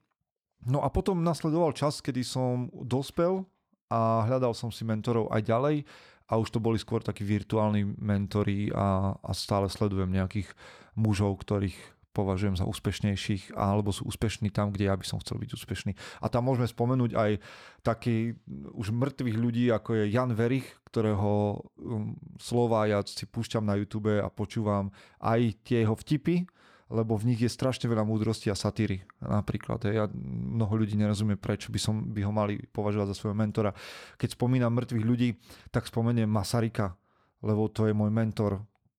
No a potom nasledoval čas, kedy som dospel. A hľadal som si mentorov aj ďalej a už to boli skôr takí virtuálni mentory a, a stále sledujem nejakých mužov, ktorých považujem za úspešnejších alebo sú úspešní tam, kde ja by som chcel byť úspešný. A tam môžeme spomenúť aj taký už mŕtvych ľudí, ako je Jan Verich, ktorého slova ja si púšťam na YouTube a počúvam aj tie jeho vtipy lebo v nich je strašne veľa múdrosti a satíry. Napríklad, ja mnoho ľudí nerozumie, prečo by som by ho mali považovať za svojho mentora. Keď spomínam mŕtvych ľudí, tak spomeniem Masarika, lebo to je môj mentor.